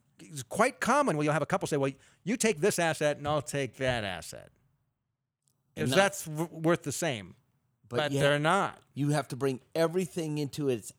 it's quite common. where you will have a couple say, well, you take this asset and I'll take that asset because that's w- worth the same. But, but, but they're have, not. You have to bring everything into its